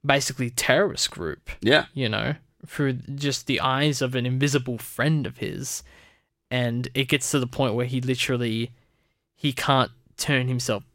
basically terrorist group yeah you know through just the eyes of an invisible friend of his and it gets to the point where he literally he can't turn himself